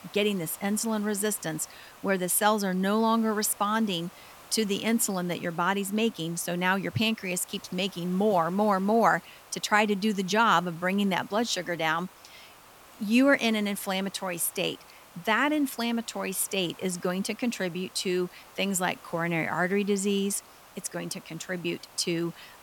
getting this insulin resistance where the cells are no longer responding to the insulin that your body's making, so now your pancreas keeps making more, more, more to try to do the job of bringing that blood sugar down, you are in an inflammatory state. That inflammatory state is going to contribute to things like coronary artery disease, it's going to contribute to